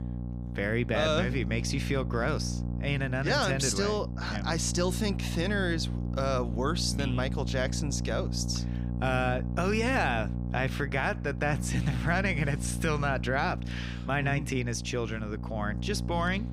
Very bad uh, movie. Makes you feel gross. Ain't an unintended yeah, I'm still, way. Yeah. I still think Thinner is uh, worse mm. than Michael Jackson's Ghosts. Uh oh yeah, I forgot that that's in the running, and it's still not dropped. My mm-hmm. nineteen is children of the corn, just boring,